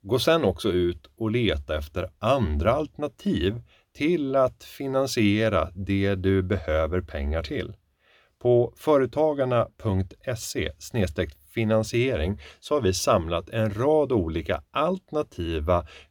Gå sen också ut och leta efter andra alternativ till att finansiera det du behöver pengar till. På företagarna.se finansiering så har vi samlat en rad olika alternativa